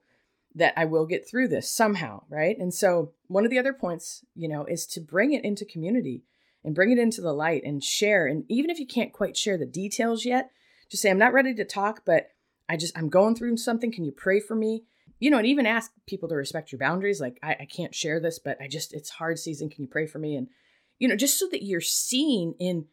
that i will get through this somehow right and so one of the other points you know is to bring it into community and bring it into the light and share and even if you can't quite share the details yet just say i'm not ready to talk but i just i'm going through something can you pray for me you know and even ask people to respect your boundaries like i, I can't share this but i just it's hard season can you pray for me and you know just so that you're seen in